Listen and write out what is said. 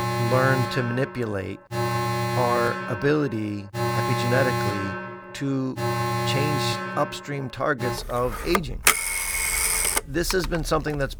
learn to manipulate our ability epigenetically to change upstream targets of aging. This has been something that's